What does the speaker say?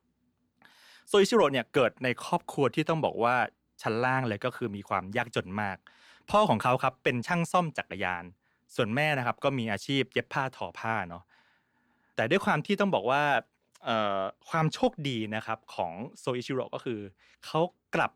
โซอิชิโร่เนี่ยเกิดในครอบครัวที่ต้องบอกว่าชั้นล่างเลยก็คือมีความยากจนมากพ่อของเขาครับเป็นช่างซ่อมจักรยานส่วนแม่นะครับก็มีอาชีพเย็บผ้าทอผ้าเนาะแต่ด้วยความที่ต้องบอกว่าความโชคดีนะครับของโซอิชิโร่ก็คือเขากลับ